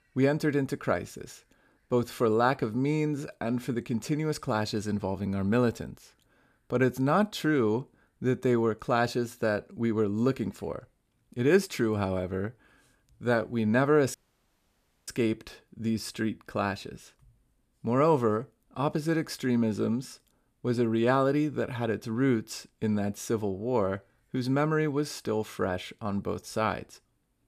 we entered into crisis, both for lack of means and for the continuous clashes involving our militants. But it's not true that they were clashes that we were looking for. It is true, however, that we never escaped these street clashes. Moreover, opposite extremisms was a reality that had its roots in that civil war whose memory was still fresh on both sides.